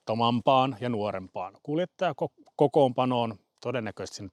ja nuorempaan kokoonpanoon Todennäköisesti sinne